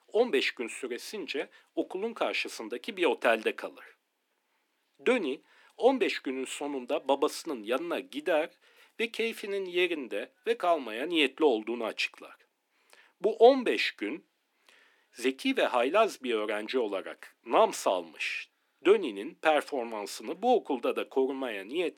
15 gün süresince okulun karşısındaki bir otelde kalır. Döni 15 günün sonunda babasının yanına gider ve keyfinin yerinde ve kalmaya niyetli olduğunu açıklar. Bu 15 gün zeki ve haylaz bir öğrenci olarak nam salmış Döni'nin performansını bu okulda da korumaya